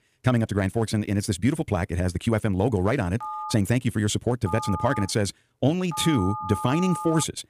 coming up to Grand Forks. And, and it's this beautiful plaque. It has the QFM logo right on it saying, Thank you for your support to Vets in the Park. And it says, Only two defining forces